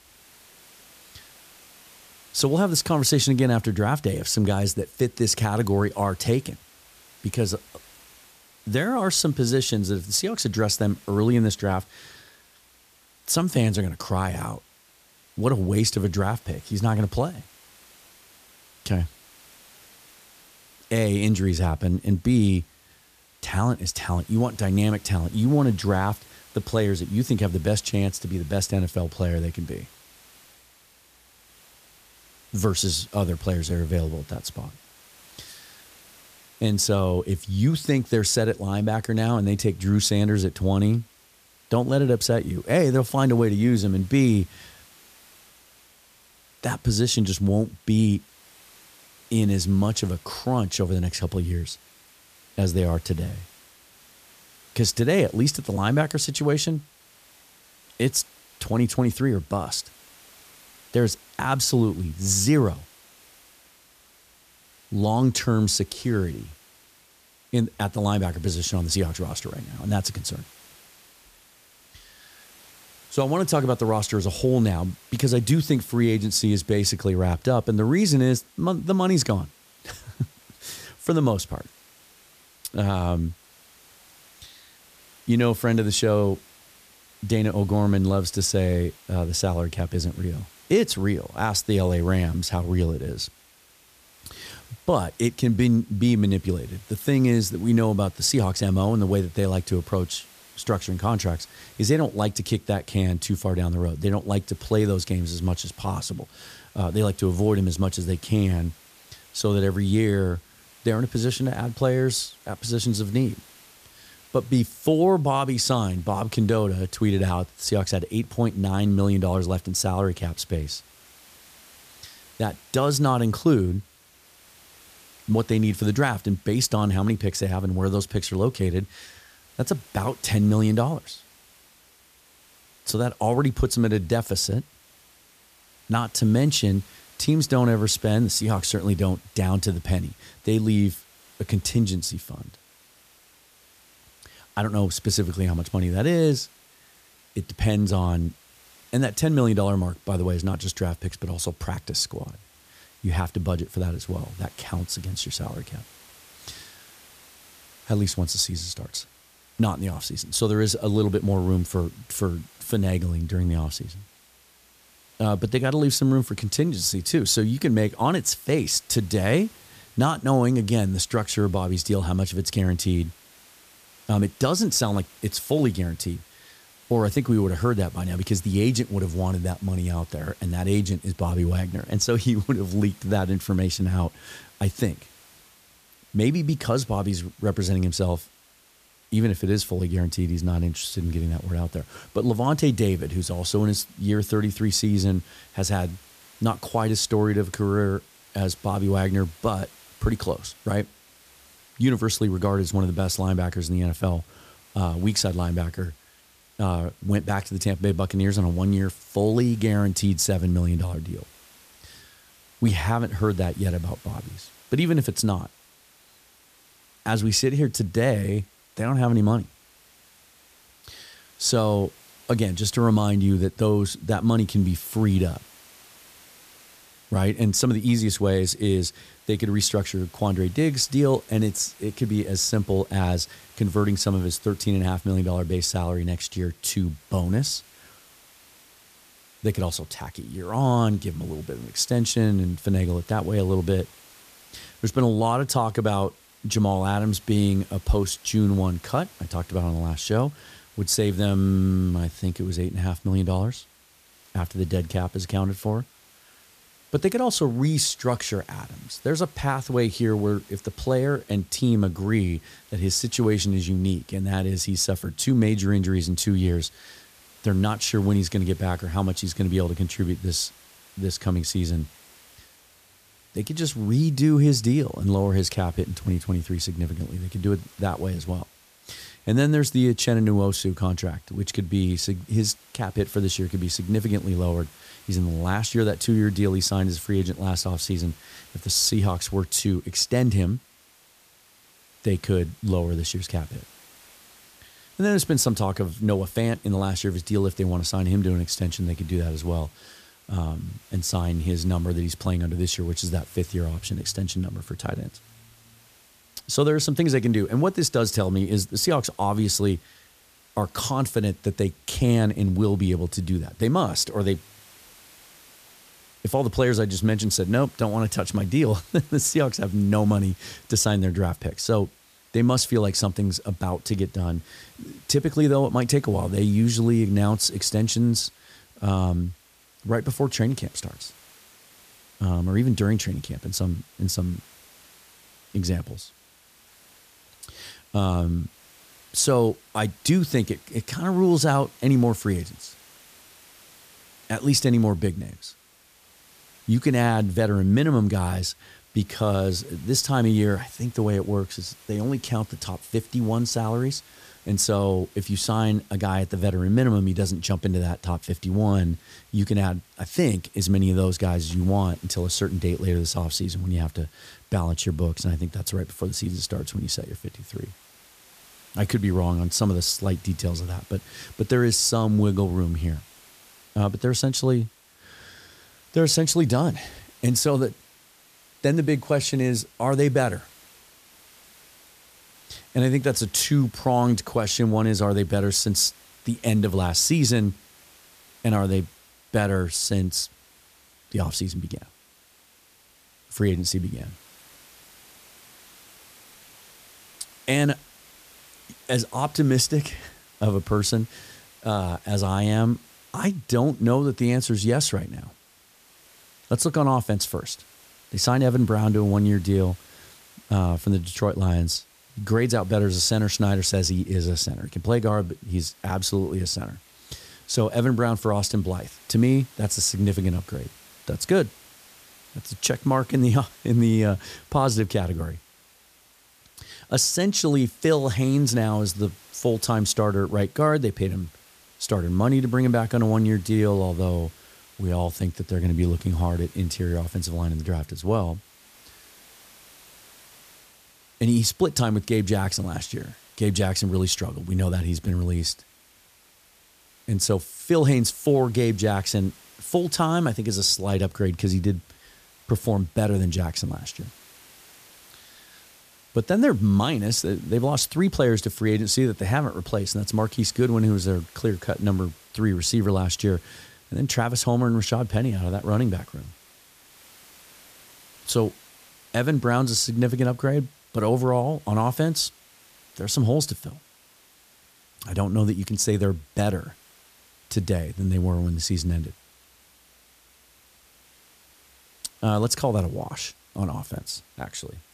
So we'll have this conversation again after draft day. If some guys that fit this category are taken, because there are some positions that if the Seahawks address them early in this draft, some fans are gonna cry out, what a waste of a draft pick. He's not gonna play. Okay. A, injuries happen. And B, talent is talent. You want dynamic talent. You want to draft the players that you think have the best chance to be the best NFL player they can be versus other players that are available at that spot. And so if you think they're set at linebacker now and they take Drew Sanders at 20, don't let it upset you. A, they'll find a way to use him. And B, that position just won't be. In as much of a crunch over the next couple of years as they are today. Cause today, at least at the linebacker situation, it's twenty twenty three or bust. There's absolutely zero long term security in at the linebacker position on the Seahawks roster right now. And that's a concern. So, I want to talk about the roster as a whole now because I do think free agency is basically wrapped up. And the reason is the money's gone for the most part. Um, you know, friend of the show, Dana O'Gorman, loves to say uh, the salary cap isn't real. It's real. Ask the LA Rams how real it is. But it can be, be manipulated. The thing is that we know about the Seahawks' MO and the way that they like to approach. Structuring contracts is they don't like to kick that can too far down the road. They don't like to play those games as much as possible. Uh, they like to avoid them as much as they can so that every year they're in a position to add players at positions of need. But before Bobby signed, Bob Kondota tweeted out that the Seahawks had $8.9 million left in salary cap space. That does not include what they need for the draft. And based on how many picks they have and where those picks are located, that's about $10 million. So that already puts them at a deficit. Not to mention, teams don't ever spend. The Seahawks certainly don't down to the penny. They leave a contingency fund. I don't know specifically how much money that is. It depends on, and that $10 million mark, by the way, is not just draft picks, but also practice squad. You have to budget for that as well. That counts against your salary cap, at least once the season starts not in the offseason. So there is a little bit more room for for finagling during the offseason. Uh, but they got to leave some room for contingency too. So you can make on its face today not knowing again the structure of Bobby's deal how much of it's guaranteed. Um it doesn't sound like it's fully guaranteed. Or I think we would have heard that by now because the agent would have wanted that money out there and that agent is Bobby Wagner. And so he would have leaked that information out, I think. Maybe because Bobby's representing himself even if it is fully guaranteed, he's not interested in getting that word out there. But Levante David, who's also in his year 33 season, has had not quite as storied of a career as Bobby Wagner, but pretty close, right? Universally regarded as one of the best linebackers in the NFL, uh, weak side linebacker, uh, went back to the Tampa Bay Buccaneers on a one year, fully guaranteed $7 million deal. We haven't heard that yet about Bobby's, but even if it's not, as we sit here today, they don't have any money. So, again, just to remind you that those, that money can be freed up. Right. And some of the easiest ways is they could restructure Quandre Diggs deal. And it's, it could be as simple as converting some of his $13.5 million base salary next year to bonus. They could also tack it year on, give him a little bit of an extension and finagle it that way a little bit. There's been a lot of talk about, Jamal Adams being a post June one cut, I talked about on the last show, would save them, I think it was eight and a half million dollars after the dead cap is accounted for. But they could also restructure Adams. There's a pathway here where if the player and team agree that his situation is unique, and that is he suffered two major injuries in two years, they're not sure when he's going to get back or how much he's going to be able to contribute this this coming season. They could just redo his deal and lower his cap hit in 2023 significantly. They could do it that way as well. And then there's the Nwosu contract, which could be his cap hit for this year could be significantly lowered. He's in the last year of that two-year deal he signed as a free agent last offseason. If the Seahawks were to extend him, they could lower this year's cap hit. And then there's been some talk of Noah Fant in the last year of his deal. If they want to sign him to an extension, they could do that as well. Um, and sign his number that he's playing under this year, which is that fifth year option extension number for tight ends. So there are some things they can do. And what this does tell me is the Seahawks obviously are confident that they can and will be able to do that. They must, or they, if all the players I just mentioned said, Nope, don't want to touch my deal. the Seahawks have no money to sign their draft pick. So they must feel like something's about to get done. Typically though, it might take a while. They usually announce extensions, um, Right before training camp starts, um, or even during training camp, in some in some examples. Um, so I do think it it kind of rules out any more free agents, at least any more big names. You can add veteran minimum guys. Because this time of year, I think the way it works is they only count the top fifty-one salaries, and so if you sign a guy at the veteran minimum, he doesn't jump into that top fifty-one. You can add, I think, as many of those guys as you want until a certain date later this offseason when you have to balance your books. And I think that's right before the season starts when you set your fifty-three. I could be wrong on some of the slight details of that, but but there is some wiggle room here. Uh, but they're essentially they're essentially done, and so that. Then the big question is, are they better? And I think that's a two pronged question. One is, are they better since the end of last season? And are they better since the offseason began? Free agency began. And as optimistic of a person uh, as I am, I don't know that the answer is yes right now. Let's look on offense first. They signed Evan Brown to a one-year deal uh, from the Detroit Lions. He grades out better as a center. Schneider says he is a center. He can play guard, but he's absolutely a center. So Evan Brown for Austin Blythe. To me, that's a significant upgrade. That's good. That's a check mark in the, uh, in the uh, positive category. Essentially, Phil Haynes now is the full-time starter at right guard. They paid him starter money to bring him back on a one-year deal, although we all think that they're going to be looking hard at interior offensive line in the draft as well. And he split time with Gabe Jackson last year. Gabe Jackson really struggled. We know that he's been released. And so Phil Haynes for Gabe Jackson full time, I think, is a slight upgrade because he did perform better than Jackson last year. But then they're minus. They've lost three players to free agency that they haven't replaced, and that's Marquise Goodwin, who was their clear cut number three receiver last year and then travis homer and rashad penny out of that running back room. so evan brown's a significant upgrade, but overall on offense, there are some holes to fill. i don't know that you can say they're better today than they were when the season ended. Uh, let's call that a wash on offense, actually.